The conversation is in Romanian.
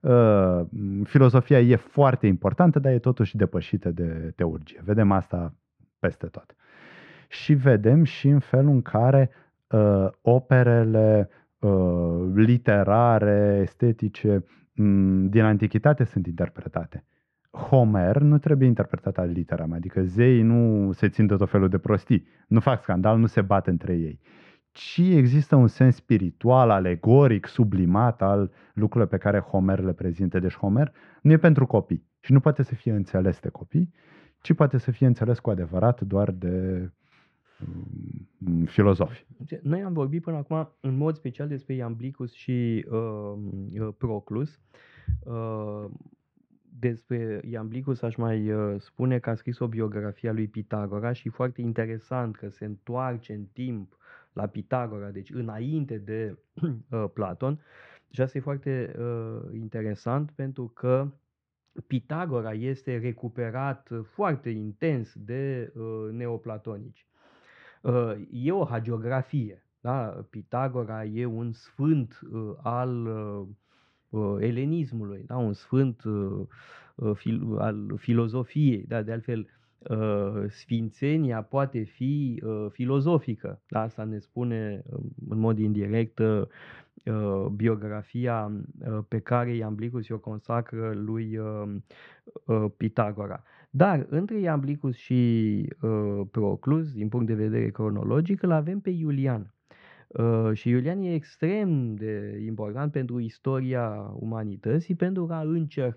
filozofia e foarte importantă, dar e totuși depășită de teurgie. Vedem asta peste tot. Și vedem și în felul în care uh, operele uh, literare, estetice, m- din antichitate sunt interpretate. Homer nu trebuie interpretat al literar, adică zeii nu se țin de tot felul de prostii, nu fac scandal, nu se bat între ei ci există un sens spiritual, alegoric, sublimat al lucrurilor pe care Homer le prezinte. Deci Homer nu e pentru copii și nu poate să fie înțeles de copii, ci poate să fie înțeles cu adevărat doar de um, filozofi. Noi am vorbit până acum în mod special despre Iamblicus și uh, Proclus. Uh, despre Iamblicus aș mai uh, spune că a scris o biografie a lui Pitagora și e foarte interesant că se întoarce în timp la Pitagora, deci înainte de Platon. Și asta e foarte uh, interesant pentru că Pitagora este recuperat foarte intens de uh, neoplatonici. Uh, e o hagiografie. Da? Pitagora e un sfânt uh, al. Uh, elenismului, da? un sfânt uh, fil- al filozofiei. Da? De altfel, uh, sfințenia poate fi uh, filozofică. Da? Asta ne spune uh, în mod indirect uh, biografia uh, pe care Iamblicus o consacră lui uh, uh, Pitagora. Dar, între Iamblicus și uh, Proclus, din punct de vedere cronologic, îl avem pe Iulian. Uh, și Iulian e extrem de important pentru istoria umanității, pentru că a